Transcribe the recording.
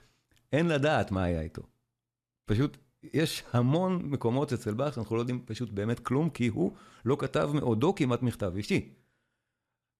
אין לדעת מה היה איתו. פשוט, יש המון מקומות אצל באך שאנחנו לא יודעים פשוט באמת כלום, כי הוא לא כתב מעודו כמעט מכתב אישי.